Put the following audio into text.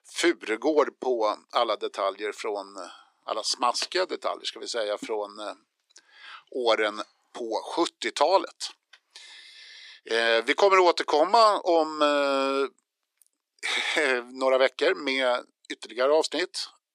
Furugård på alla detaljer från alla smaskiga detaljer ska vi säga från eh, åren på 70-talet. Eh, vi kommer att återkomma om eh, några veckor med ytterligare avsnitt